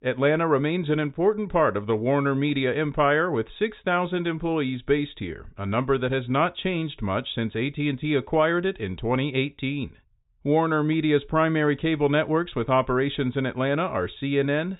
Atlanta remains an important part of the Warner Media empire with 6000 employees based here, a number that has not changed much since AT&T acquired it in 2018. Warner Media's primary cable networks with operations in Atlanta are CNN,